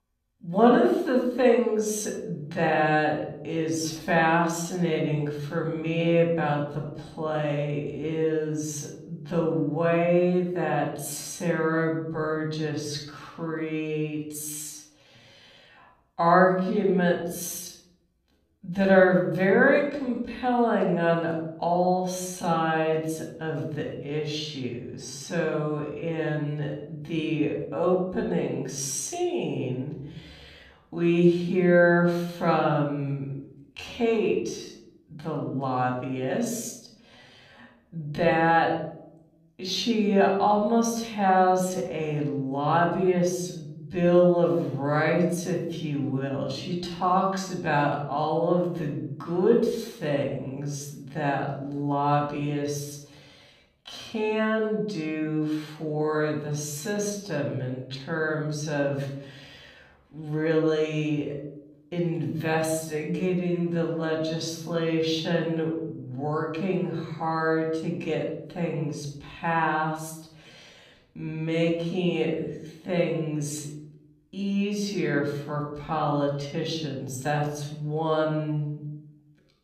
One of the things that is fascinating for me about the play is the way that Sarah Burgess creates arguments that are very compelling on all sides of the issue. So, in the opening scene, we hear from Kate, the lobbyist, that she almost has a lobbyist bill of rights, if you will. She talks about all of the good things that lobbyists can do for the system in terms of. Really investigating the legislation, working hard to get things passed, making things easier for politicians. That's one